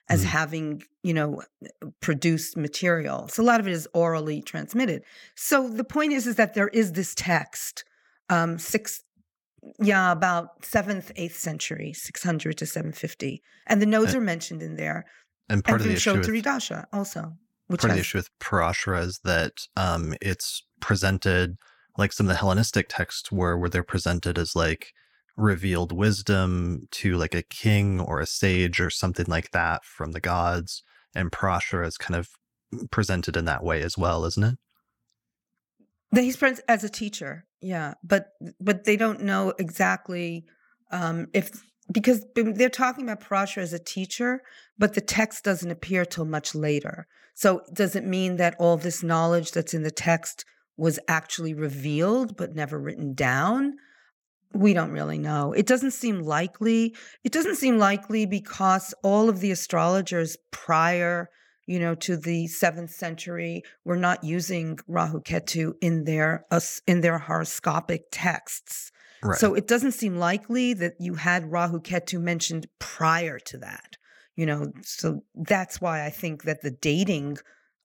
as mm. having, you know, produced material. So a lot of it is orally transmitted. So the point is, is that there is this text, um, six yeah, about seventh, eighth century, six hundred to seven fifty, and the nodes are mentioned in there, and part and of the issue with also, which part has, of the issue with Parashara is that um, it's presented. Like some of the Hellenistic texts were where they're presented as like revealed wisdom to like a king or a sage or something like that from the gods. And Prasha is kind of presented in that way as well, isn't it? That he's presents as a teacher. Yeah. But but they don't know exactly um, if because they're talking about Prasha as a teacher, but the text doesn't appear till much later. So does it mean that all this knowledge that's in the text was actually revealed, but never written down. We don't really know. It doesn't seem likely. It doesn't seem likely because all of the astrologers prior, you know, to the seventh century were not using Rahu Ketu in their in their horoscopic texts. Right. So it doesn't seem likely that you had Rahu Ketu mentioned prior to that. You know, so that's why I think that the dating.